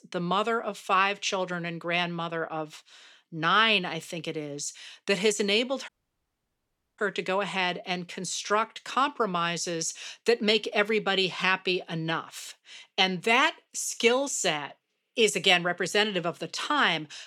the mother of five children and grandmother of nine, I think it is, that has enabled her to go ahead and construct compromises that make everybody happy enough. And that skill set is again representative of the time,